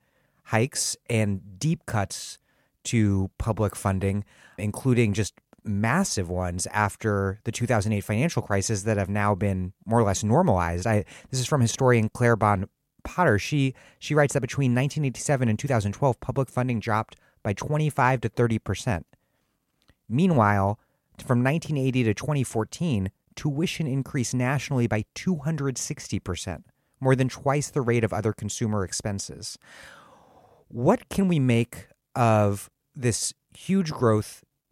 hikes and deep cuts to public funding, including just massive ones after the 2008 financial crisis that have now been more or less normalized. I this is from historian Claire Bon Potter. She she writes that between 1987 and 2012, public funding dropped. By 25 to 30%. Meanwhile, from 1980 to 2014, tuition increased nationally by 260%, more than twice the rate of other consumer expenses. What can we make of this huge growth